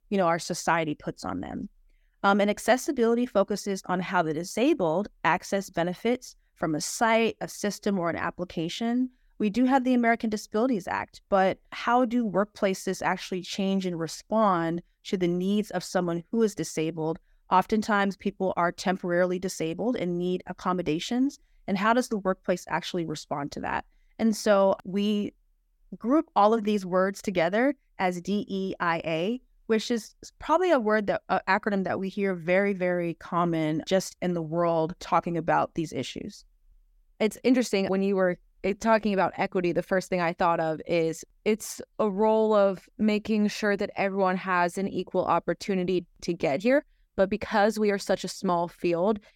you know, our society puts on them. Um, and accessibility focuses on how the disabled access benefits from a site, a system, or an application. We do have the American Disabilities Act, but how do workplaces actually change and respond to the needs of someone who is disabled? Oftentimes people are temporarily disabled and need accommodations and how does the workplace actually respond to that and so we group all of these words together as d e i a which is probably a word that uh, acronym that we hear very very common just in the world talking about these issues it's interesting when you were talking about equity the first thing i thought of is it's a role of making sure that everyone has an equal opportunity to get here but because we are such a small field